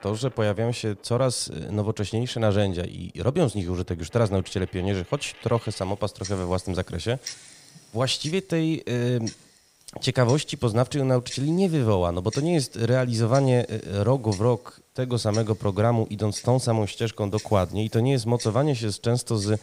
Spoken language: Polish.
to że pojawiają się coraz nowocześniejsze narzędzia i robią z nich użytek już teraz nauczyciele pionierzy, choć trochę samopas, trochę we własnym zakresie, właściwie tej ciekawości poznawczej u nauczycieli nie wywoła, bo to nie jest realizowanie rogu w rok tego samego programu, idąc tą samą ścieżką dokładnie i to nie jest mocowanie się często z